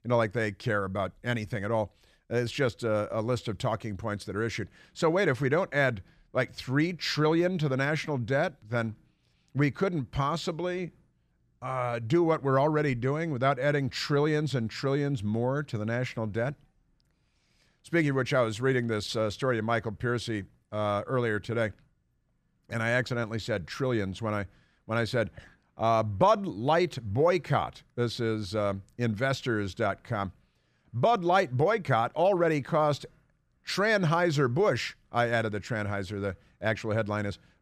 you know, like they care about anything at all. It's just a, a list of talking points that are issued. So wait, if we don't add like 3 trillion to the national debt, then we couldn't possibly uh, do what we're already doing without adding trillions and trillions more to the national debt. Speaking of which, I was reading this uh, story of Michael Piercy uh, earlier today, and I accidentally said trillions when I, when I said, uh, Bud Light Boycott. This is uh, investors.com. Bud Light Boycott already cost Tranheiser Bush, I added the Tranheiser. The actual headline is